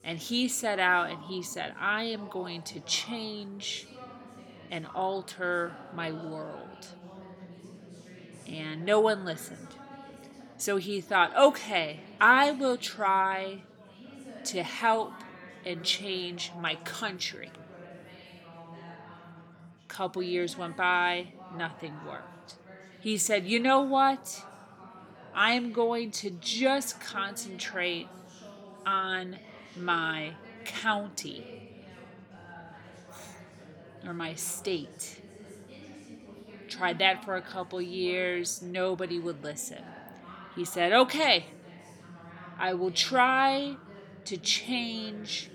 And he set out and he said, I am going to change and alter my world. And no one listened. So he thought, okay, I will try to help and change my country. A couple years went by, nothing worked. He said, you know what? I am going to just concentrate on my county or my state. Tried that for a couple years. Nobody would listen. He said, Okay, I will try to change